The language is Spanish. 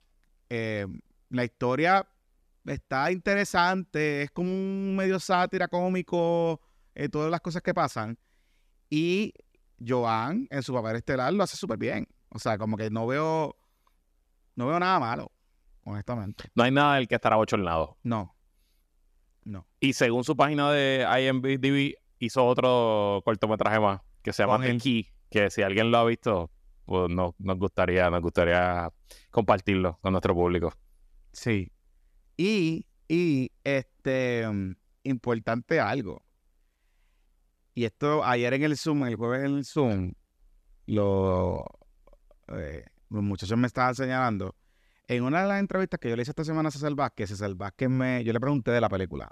Eh, la historia está interesante es como un medio sátira cómico eh, todas las cosas que pasan y Joan en su papel estelar lo hace súper bien o sea como que no veo no veo nada malo honestamente no hay nada del que estará bochornado no no y según su página de IMDB hizo otro cortometraje más que se llama The el... Key que si alguien lo ha visto pues, no, nos gustaría nos gustaría compartirlo con nuestro público. Sí. Y, y, este, um, importante algo. Y esto, ayer en el Zoom, el jueves en el Zoom, los eh, muchachos me estaban señalando, en una de las entrevistas que yo le hice esta semana a César Se Vázquez, Cesar Vázquez me, yo le pregunté de la película,